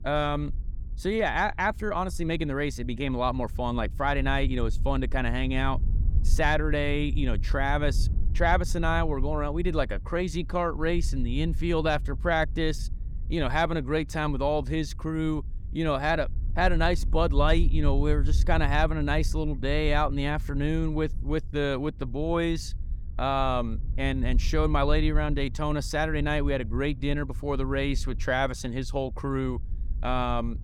So yeah, a- after honestly making the race, it became a lot more fun. Like Friday night, you know, it was fun to kind of hang out. Saturday, you know, Travis, Travis and I were going around. We did like a crazy cart race in the infield after practice. You know, having a great time with all of his crew. You know, had a had a nice Bud Light. You know, we were just kind of having a nice little day out in the afternoon with with the with the boys. Um, and, and showed my lady around Daytona Saturday night we had a great dinner before the race with Travis and his whole crew